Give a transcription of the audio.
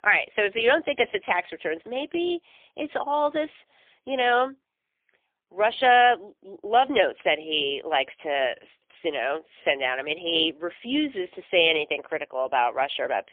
all right so if you don't think it's the tax returns maybe it's all this you know Russia love notes that he likes to you know send out I mean he refuses to say anything critical about Russia or about